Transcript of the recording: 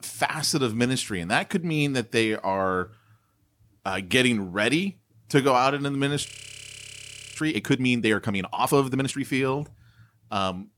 facet of ministry, and that could mean that they are uh, getting ready to go out into the ministry. It could mean they are coming off of the ministry field. Um,